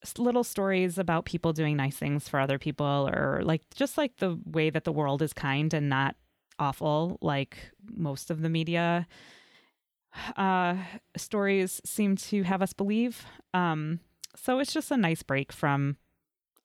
little stories about people doing nice things for other people or like just like the way that the world is kind and not awful like most of the media uh stories seem to have us believe. Um so it's just a nice break from